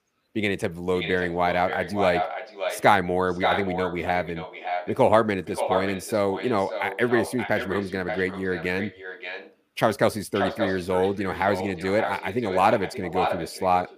being any type of load bearing wide out. I do like Sky Moore. I think we know what we have, in Nicole Hartman at this point. And so, you know, everybody assumes Patrick Mahomes is going to have a great year again. Charles Kelsey's 33 years old. You know, how is he going to do it? I, I think a lot of it's going to go through the slot